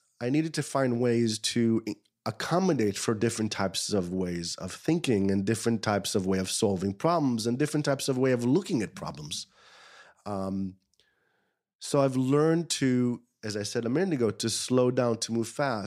I needed to find ways to in- Accommodate for different types of ways of thinking and different types of way of solving problems and different types of way of looking at problems. Um, so I've learned to, as I said a minute ago, to slow down to move